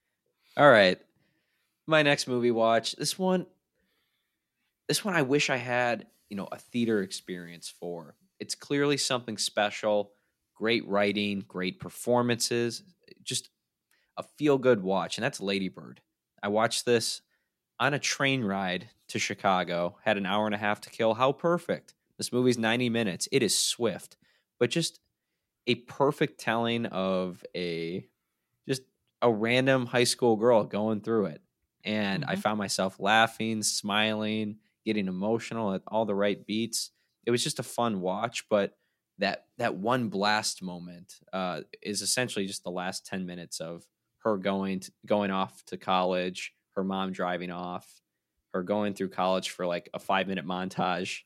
All right. My next movie watch. This one, this one I wish I had, you know, a theater experience for. It's clearly something special. Great writing, great performances, just a feel good watch. And that's Ladybird. I watched this on a train ride to Chicago, had an hour and a half to kill. How perfect. This movie's 90 minutes. It is swift. but just a perfect telling of a just a random high school girl going through it. and mm-hmm. I found myself laughing, smiling, getting emotional at all the right beats. It was just a fun watch, but that that one blast moment uh, is essentially just the last 10 minutes of her going to, going off to college her mom driving off her going through college for like a five minute montage